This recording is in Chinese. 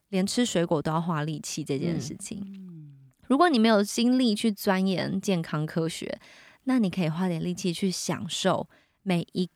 连吃水果都要花力气这件事情、嗯。如果你没有精力去钻研健康科学，那你可以花点力气去享受。每一